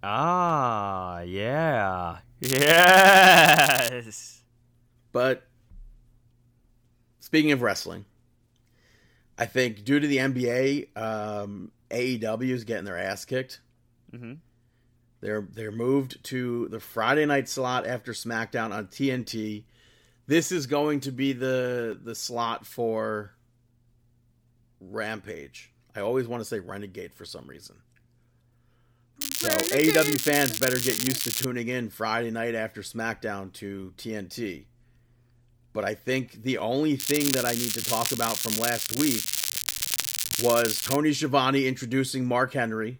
ah yeah yes but speaking of wrestling i think due to the nba um, aew is getting their ass kicked mm-hmm. they're they're moved to the friday night slot after smackdown on tnt this is going to be the the slot for rampage i always want to say renegade for some reason so AEW fans better get used to tuning in Friday night after SmackDown to TNT. But I think the only thing that I need to talk about from last week was Tony Schiavone introducing Mark Henry.